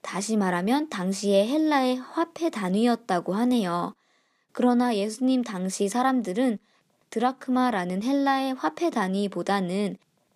다시 말하면 당시의 헬라의 화폐 단위였다고 하네요. 그러나 예수님 당시 사람들은 드라크마라는 헬라의 화폐 단위보다는